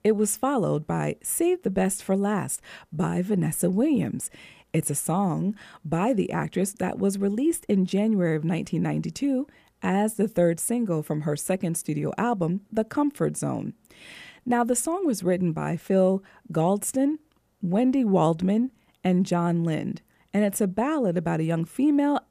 it was followed by save the best for last by vanessa williams it's a song by the actress that was released in January of 1992 as the third single from her second studio album, The Comfort Zone. Now, the song was written by Phil Goldston, Wendy Waldman, and John Lind. And it's a ballad about a young female